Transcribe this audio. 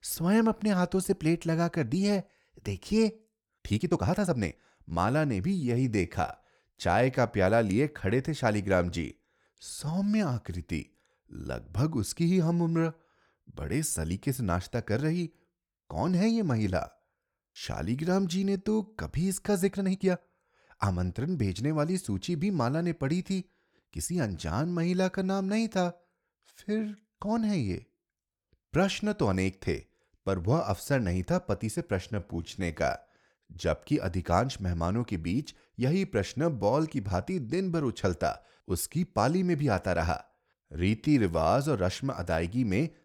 स्वयं अपने हाथों से प्लेट लगाकर दी है देखिए ठीक ही तो कहा था सबने माला ने भी यही देखा चाय का प्याला लिए खड़े थे जी। आकृति, लगभग उसकी ही हम उम्र। बड़े सलीके से नाश्ता कर रही कौन है ये महिला शालीग्राम जी ने तो कभी इसका जिक्र नहीं किया आमंत्रण भेजने वाली सूची भी माला ने पढ़ी थी किसी अनजान महिला का नाम नहीं था फिर कौन है ये प्रश्न तो अनेक थे पर वह अवसर नहीं था पति से प्रश्न पूछने का जबकि अधिकांश मेहमानों के बीच यही प्रश्न बॉल की भांति दिन भर उछलता उसकी पाली में भी आता रहा रीति रिवाज और रश्म अदायगी में